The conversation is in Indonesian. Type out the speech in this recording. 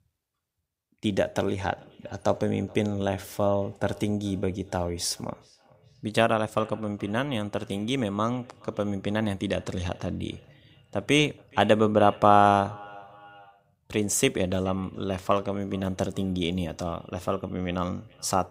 tidak terlihat, atau pemimpin level tertinggi bagi Taoisme. Bicara level kepemimpinan yang tertinggi memang kepemimpinan yang tidak terlihat tadi. Tapi ada beberapa prinsip ya dalam level kepemimpinan tertinggi ini, atau level kepemimpinan